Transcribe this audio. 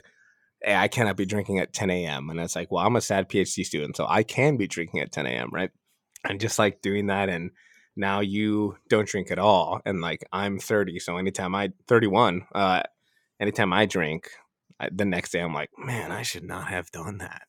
hey, i cannot be drinking at 10 a.m and it's like well i'm a sad phd student so i can be drinking at 10 a.m right and just like doing that and now you don't drink at all and like i'm 30 so anytime i 31 uh anytime i drink I, the next day i'm like man i should not have done that